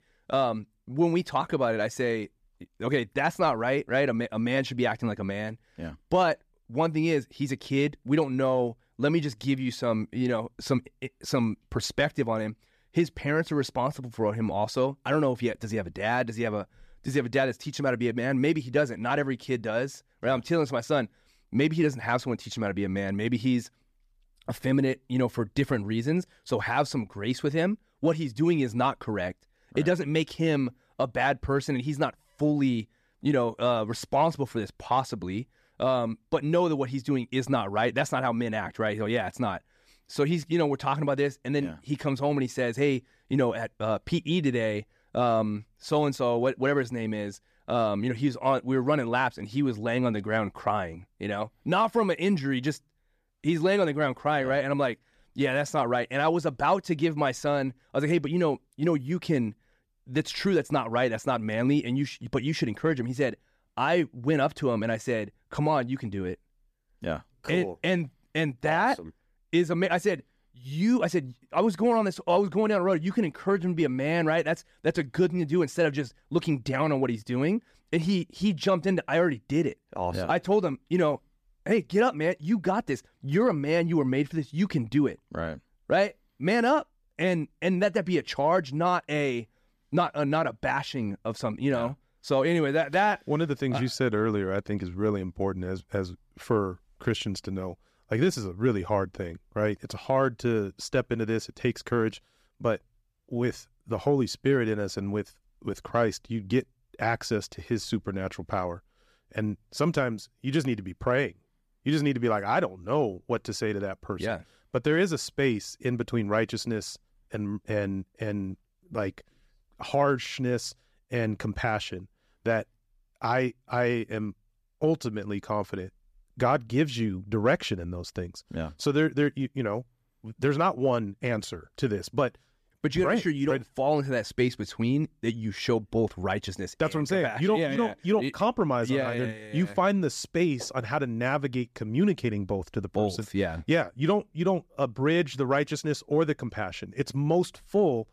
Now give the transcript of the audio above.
Um, when we talk about it i say okay that's not right right a, ma- a man should be acting like a man Yeah. but one thing is he's a kid we don't know let me just give you some you know some some perspective on him his parents are responsible for him also i don't know if he ha- does he have a dad does he have a does he have a dad that's teaching him how to be a man maybe he doesn't not every kid does right i'm telling this to my son maybe he doesn't have someone teach him how to be a man maybe he's effeminate you know for different reasons so have some grace with him what he's doing is not correct right. it doesn't make him a bad person, and he's not fully, you know, uh, responsible for this. Possibly, um, but know that what he's doing is not right. That's not how men act, right? So yeah, it's not. So he's, you know, we're talking about this, and then yeah. he comes home and he says, "Hey, you know, at uh, PE today, um, so and so, whatever his name is, um, you know, he was on. We were running laps, and he was laying on the ground crying. You know, not from an injury. Just he's laying on the ground crying, yeah. right? And I'm like, yeah, that's not right. And I was about to give my son, I was like, hey, but you know, you know, you can. That's true, that's not right, that's not manly, and you sh- but you should encourage him. He said, I went up to him and I said, Come on, you can do it. Yeah. Cool. And, and and that awesome. is amazing. I said, you I said, I was going on this oh, I was going down the road. You can encourage him to be a man, right? That's that's a good thing to do instead of just looking down on what he's doing. And he he jumped into I already did it. Awesome. Yeah. I told him, you know, hey, get up, man. You got this. You're a man, you were made for this, you can do it. Right. Right? Man up and and let that be a charge, not a not a, not a bashing of some you know yeah. so anyway that that one of the things uh, you said earlier i think is really important as as for christians to know like this is a really hard thing right it's hard to step into this it takes courage but with the holy spirit in us and with with christ you get access to his supernatural power and sometimes you just need to be praying you just need to be like i don't know what to say to that person yeah. but there is a space in between righteousness and and and like harshness and compassion that i i am ultimately confident god gives you direction in those things yeah so there there you, you know there's not one answer to this but but bread, you gotta make sure you bread bread don't fall into that space between that you show both righteousness that's what i'm saying compassion. you, don't, yeah, you yeah. don't you don't you don't compromise on yeah, yeah, either yeah, yeah, yeah. you find the space on how to navigate communicating both to the person. both yeah. yeah you don't you don't abridge the righteousness or the compassion it's most full